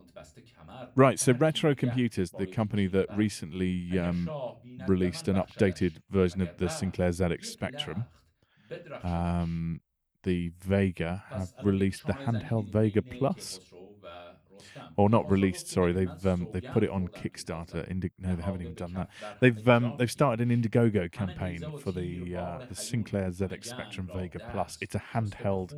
Right, so Retro Computers, the company that recently um, released an updated version of the Sinclair ZX Spectrum, um, the Vega, have released the handheld Vega Plus. Or not released? Sorry, they've um, they've put it on Kickstarter. Indi- no, they haven't even done that. They've um, they've started an Indiegogo campaign for the uh, the Sinclair ZX Spectrum Vega Plus. It's a handheld